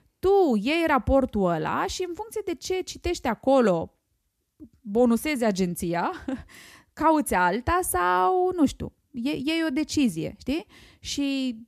Tu iei raportul ăla și în funcție de ce citești acolo, bonusezi agenția, cauți alta sau nu știu, iei o decizie, știi? Și